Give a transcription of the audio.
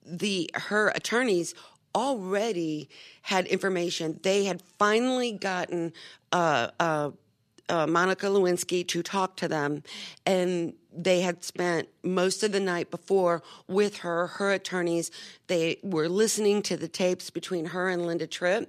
the her attorneys already had information. They had finally gotten uh, uh, uh, Monica Lewinsky to talk to them, and they had spent most of the night before with her. Her attorneys they were listening to the tapes between her and Linda Tripp.